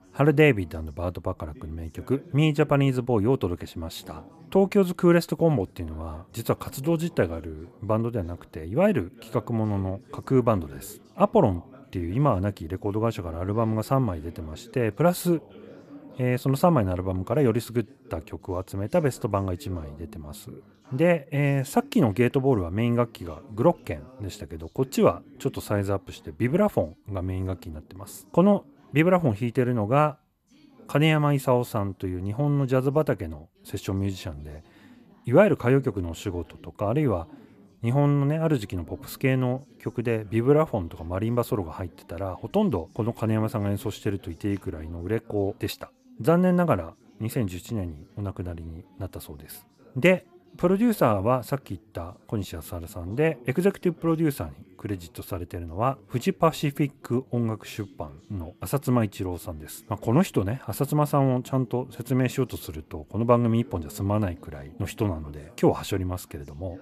ハルデイビッド i d b e r t b クの名曲 Me j a p a n e e ー BOY をお届けしました。東京ズクーレストコンボっていうのは、実は活動実体があるバンドではなくて、いわゆる企画ものの架空バンドです。アポロンっていう今はなきレコード会社からアルバムが3枚出てまして、プラス、えー、その3枚の枚枚アルバムからよりすたた曲を集めたベスト版が1枚出てますで、えー、さっきの「ゲートボール」はメイン楽器がグロッケンでしたけどこっちはちょっとサイズアップしてビブラフォンンがメイン楽器になってますこの「ビブラフォン」弾いてるのが金山勲さんという日本のジャズ畑のセッションミュージシャンでいわゆる歌謡曲のお仕事とかあるいは日本のねある時期のポップス系の曲でビブラフォンとかマリンバソロが入ってたらほとんどこの金山さんが演奏してると言っていいくらいの売れっ子でした。残念ながら2 0 1 1年にお亡くなりになったそうです。で、プロデューサーはさっき言った小西浅原さんで、エグゼクティブプロデューサーにクレジットされているのは、富士パシフィック音楽出版の浅妻一郎さんです。まあ、この人ね、浅妻さんをちゃんと説明しようとすると、この番組一本じゃ済まないくらいの人なので、今日は端折りますけれども